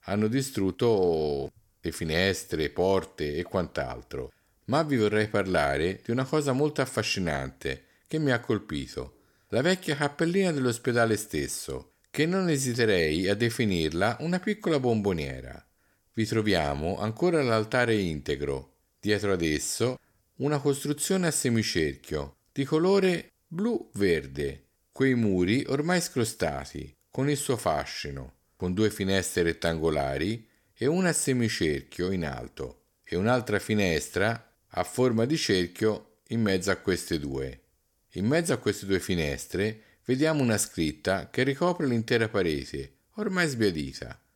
Hanno distrutto oh, le finestre, porte e quant'altro, ma vi vorrei parlare di una cosa molto affascinante che mi ha colpito: la vecchia cappellina dell'ospedale stesso, che non esiterei a definirla una piccola bomboniera. Vi troviamo ancora l'altare integro. Dietro ad esso, una costruzione a semicerchio di colore blu-verde, quei muri ormai scrostati con il suo fascino, con due finestre rettangolari e una a semicerchio in alto e un'altra finestra a forma di cerchio in mezzo a queste due. In mezzo a queste due finestre vediamo una scritta che ricopre l'intera parete, ormai sbiadita.